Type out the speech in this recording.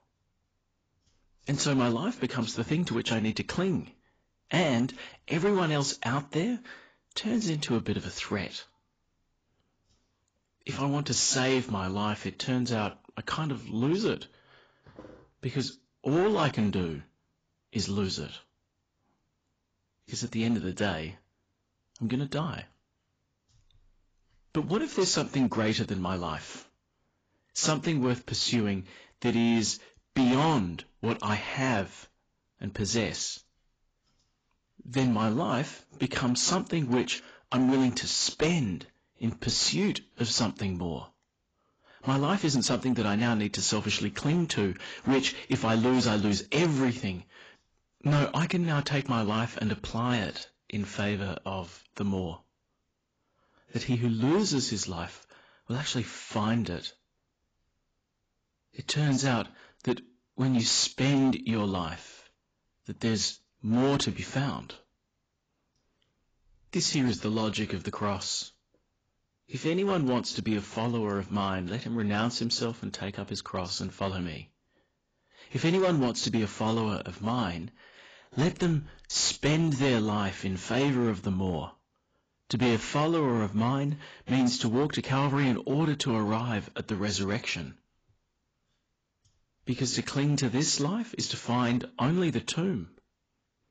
And so my life becomes the thing to which I need to cling, and everyone else out there turns into a bit of a threat. If I want to save my life, it turns out I kind of lose it, because all I can do is lose it. Because at the end of the day, I'm going to die. But what if there's something greater than my life? Something worth pursuing that is beyond what I have and possess? Then my life becomes something which I'm willing to spend in pursuit of something more. My life isn't something that I now need to selfishly cling to, which, if I lose, I lose everything. No, I can now take my life and apply it in favor of the more that he who loses his life will actually find it it turns out that when you spend your life that there's more to be found this here is the logic of the cross if anyone wants to be a follower of mine let him renounce himself and take up his cross and follow me if anyone wants to be a follower of mine let them spend their life in favour of the more. To be a follower of mine means to walk to Calvary in order to arrive at the resurrection. Because to cling to this life is to find only the tomb.